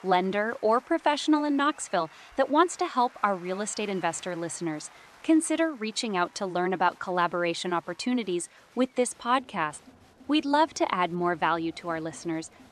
Lender or professional in Knoxville that wants to help our real estate investor listeners, consider reaching out to learn about collaboration opportunities with this podcast. We'd love to add more value to our listeners